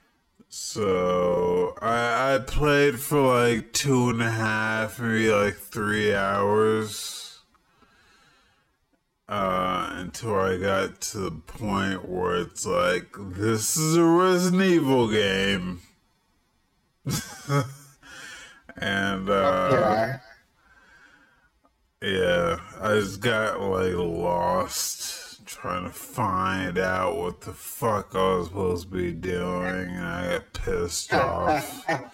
So I, I played for like two and a half, maybe like three hours uh, until I got to the point where it's like, this is a Resident Evil game. and uh, okay. yeah, I just got like lost trying to find out what the fuck I was supposed to be doing and I got pissed off.